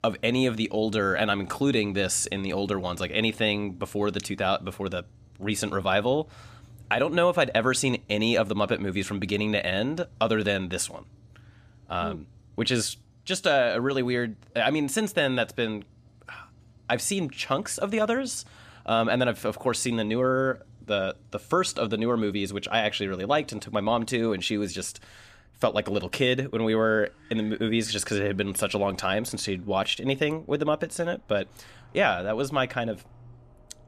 of any of the older, and I'm including this in the older ones, like anything before the 2000, before the recent revival, I don't know if I'd ever seen any of the Muppet movies from beginning to end other than this one, um, which is just a really weird. I mean, since then, that's been. I've seen chunks of the others, um, and then I've of course seen the newer, the the first of the newer movies, which I actually really liked and took my mom to, and she was just felt like a little kid when we were in the movies, just because it had been such a long time since she'd watched anything with the Muppets in it. But yeah, that was my kind of